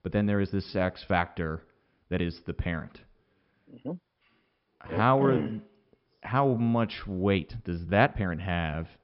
but then there is this x factor that is the parent mm-hmm. how are th- how much weight does that parent have